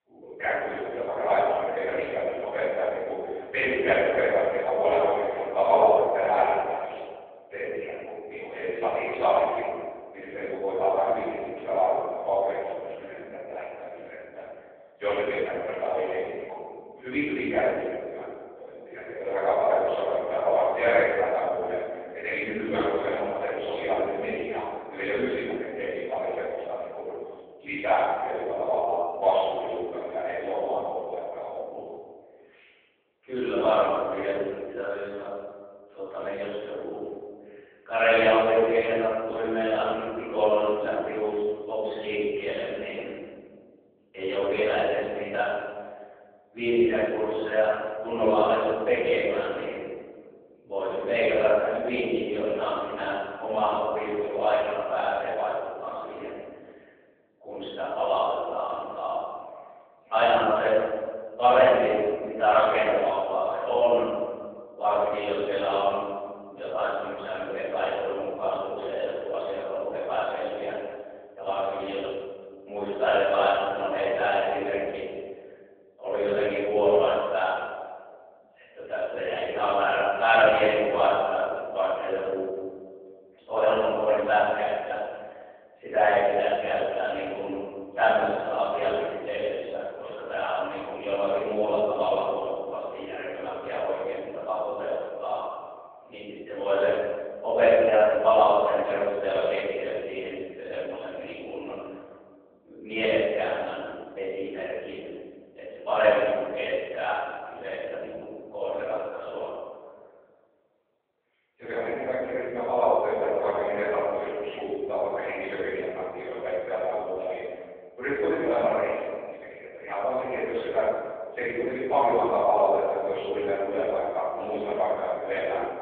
kääntyykö se sitten vaikka lainausmerkeissä niin päin, että jos ne opettajat pelkkää teitä sen takia, että apua nämä oikeasti antaa palautetta ja älähtää, jos teen ikään kuin, ei, sa- ei saisi, niin sitten se voi taata hyvinkin sitä laadukkaampaa opetusta myös pidemmälle tähtäimelle, että jos nyt mietitään tämmöistä oikein hyvin, hyvin kärjistettyä pointtia, että ei todellakaan tarkoitus sanoa, että tämä tapahtuu järjestään tai muuten, mm. etenkin nykyään, kun on semmoinen asia kuin sosiaalinen media, niin se jo yksinään tekee niin paljon semmoista lisää tietyllä tavalla vastuullisuutta, mitä ei silloin omaan kouluaikaan ollut. Kyllä varmasti, ja nyt itse asiassa, tuota, niin jos joku Karelia-opiskelija sattuu, niin meillä ainakin Tikolla nyt lähti uusi hopsi liikkeelle, niin ei ole vielä edes niitä viimeisiä kursseja kunnolla alettu tekemään, niin voisin veikata, että hyvinkin jo ihan sinä omana opiskeluaikana pääsee vaikuttamaan siihen, kun sitä palautetta antaa. Ainahan se parempi, mitä rakentavampaa se on, varsinkin jos siellä on jotain semmoisia niin epäjohdonmukaisuuksia, jotkut asiat on ollut epäselviä, ja varsinkin jos muistaa jotain, että no hei, tämä esimerkki oli jotenkin huono, että, että tästä jäi ihan väärä, väärä mielikuva, että vaikka joku ohjelmakoodin pätkä, että sitä ei pitäisi käyttää niin kuin tämmöisessä asian yhteydessä, koska tämä on niin kuin jollakin muulla tavalla huomattavasti järkevämpi ja oikeampi tapa toteuttaa, niin sitten se voi se opettaja sen palautteen perusteella keksiä siihen sitten semmoisen niin kuin mielekkäämmän esimerkin, että se paremmin tukee sitä kyseistä niin kuin koodiratkaisua, ja se on ennen kaikkea se, että siinä palautteessa, että vaikka miten saattaisi joskus suututtaa vaikka henkilökemian takki se opettaja tai muuta, niin pyri kuitenkin olemaan rehellinen niissäkin. Että ihan vaan sekin, että jos siltä sekin kuitenkin paljon antaa palautetta, että jos suunnilleen tulee vaikka, no muistan vaikka, että yhdellä